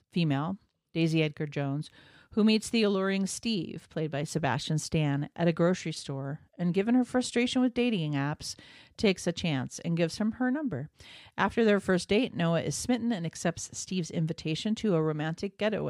female, Daisy Edgar Jones. Who meets the alluring Steve played by Sebastian Stan at a grocery store and given her frustration with dating apps takes a chance and gives him her number. After their first date, Noah is smitten and accepts Steve's invitation to a romantic